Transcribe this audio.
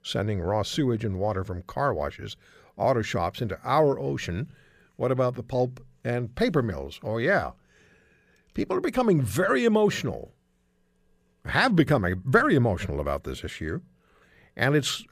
sending raw sewage and water from car washes? Auto shops into our ocean. What about the pulp and paper mills? Oh yeah, people are becoming very emotional. Have become very emotional about this issue, and it's